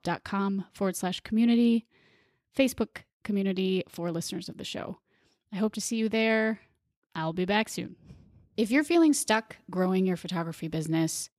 forward slash community facebook community for listeners of the show i hope to see you there i'll be back soon if you're feeling stuck growing your photography business,